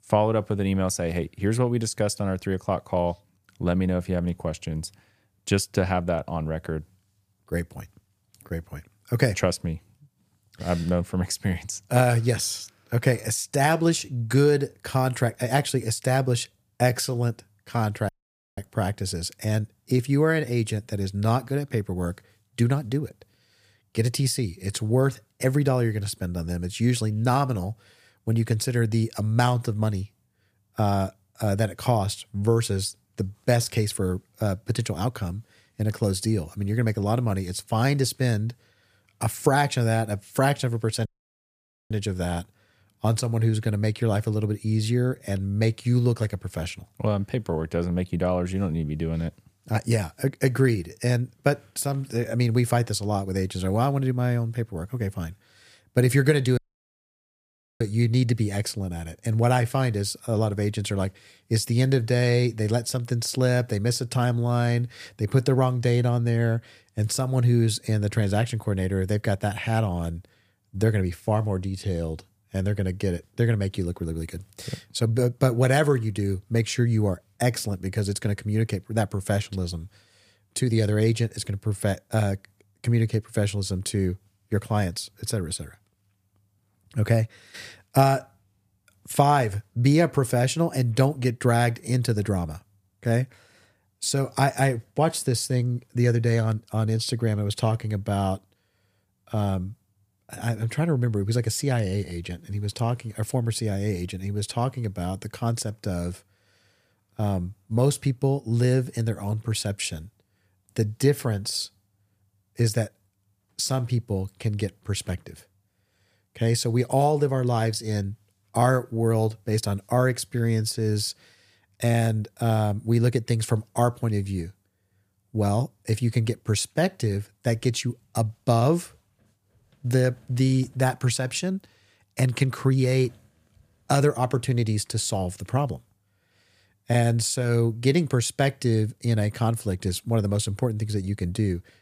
Follow up with an email. Say, "Hey, here's what we discussed on our three o'clock call. Let me know if you have any questions, just to have that on record." Great point. Great point. Okay. Trust me, I've known from experience. Uh, yes. Okay. Establish good contract. Actually, establish excellent contract practices. And if you are an agent that is not good at paperwork, do not do it. Get a TC. It's worth every dollar you're going to spend on them. It's usually nominal when you consider the amount of money. Uh, uh, that it costs versus the best case for a uh, potential outcome in a closed deal. I mean, you're gonna make a lot of money. It's fine to spend a fraction of that, a fraction of a percentage of that on someone who's going to make your life a little bit easier and make you look like a professional. Well, and paperwork doesn't make you dollars. You don't need to be doing it. Uh, yeah. Ag- agreed. And, but some, I mean, we fight this a lot with agents They're, well, I want to do my own paperwork. Okay, fine but if you're going to do it you need to be excellent at it and what i find is a lot of agents are like it's the end of day they let something slip they miss a timeline they put the wrong date on there and someone who's in the transaction coordinator they've got that hat on they're going to be far more detailed and they're going to get it they're going to make you look really really good sure. so but, but whatever you do make sure you are excellent because it's going to communicate that professionalism to the other agent it's going to perfect uh, communicate professionalism to your clients et cetera et cetera Okay. Uh, five. Be a professional and don't get dragged into the drama. Okay. So I, I watched this thing the other day on on Instagram. I was talking about. Um, I, I'm trying to remember. It was like a CIA agent, and he was talking a former CIA agent. And he was talking about the concept of um, most people live in their own perception. The difference is that some people can get perspective. Okay, so we all live our lives in our world based on our experiences, and um, we look at things from our point of view. Well, if you can get perspective, that gets you above the the that perception, and can create other opportunities to solve the problem. And so, getting perspective in a conflict is one of the most important things that you can do.